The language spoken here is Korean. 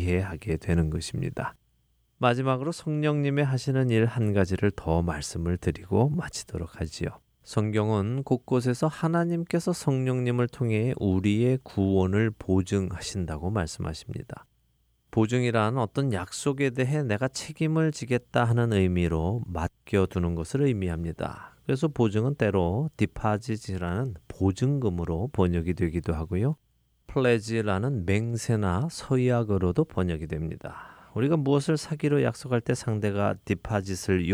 되는 것입니다. 마지막으로 성령님의 하시는 일한 가지를 더 말씀을 드리고 마치도록 하지요. 성경은 곳곳에서 하나님께서 성령님을 통해 우리의 구원을 보증하신다고 말씀하십니다. 보증이란 어떤 약속에 대해 내가 책임을 지겠다 하는 의미로 맡겨두는 것을 의미합니다. 그래서 보증은 때로 디파지지라는 보증금으로 번역이 되기도 하고요. 플레지라는 맹세나 서약으로도 번역이 됩니다. 우리가 무엇을 사기로 약속할 때 상대가 디파짓을